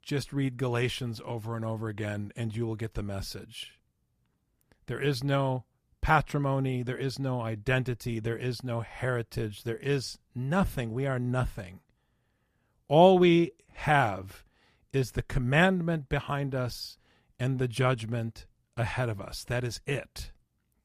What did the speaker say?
just read galatians over and over again, and you will get the message. there is no patrimony, there is no identity, there is no heritage, there is nothing. we are nothing. all we have is the commandment behind us and the judgment ahead of us. that is it.